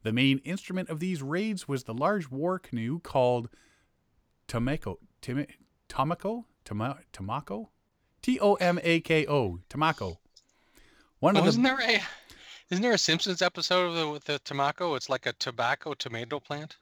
The main instrument of these raids was the large war canoe called Tomeko, Tome, Tomeko, Tome, Tome, Tomeko? Tomako, Tomako, Tomako, T-O-M-A-K-O, Tomako. Isn't there a Simpsons episode with the, the Tomako? It's like a tobacco tomato plant.